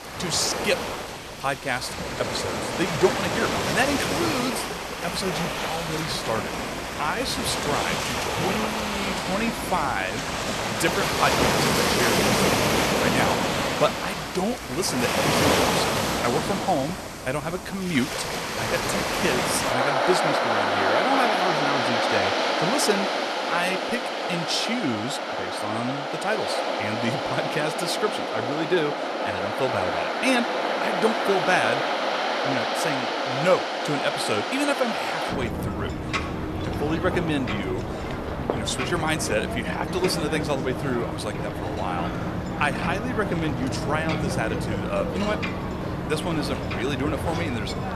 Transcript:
to skip podcast. Episodes that you don't want to hear about. And that includes episodes you've already started. I subscribe to 2025 20, different podcasts. I'm about to share the rest of them with you right now, but I don't listen to every single episode. I work from home. I don't have a commute and I got two kids and I got a business to run here. I don't have hours and hours each day to listen. I pick and choose based on the titles and the podcast descriptions. I really do. And I don't feel bad about it. And I don't feel bad. You know, saying no to an episode, even if I'm halfway through, I fully recommend you, you know, switch your mindset. If you have to listen to things all the way through, I was like that for a while. I highly recommend you try out this attitude of, you know, what this one isn't really doing it for me, and there's